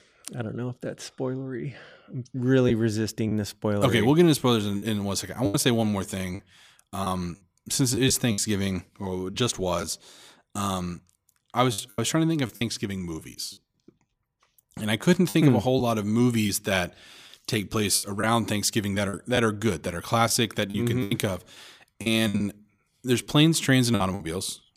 I don't know if that's spoilery. Really resisting the spoiler. Okay, we'll get into spoilers in, in one second. I want to say one more thing, um, since it is Thanksgiving or it just was. Um, I was I was trying to think of Thanksgiving movies, and I couldn't think mm. of a whole lot of movies that take place around Thanksgiving that are that are good, that are classic, that you mm-hmm. can think of. And there's planes, trains, and automobiles,